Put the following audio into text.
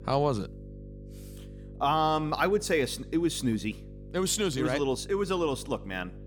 How was it? Um I would say a, it was snoozy. It was snoozy, it right? It was a little it was a little Look, man.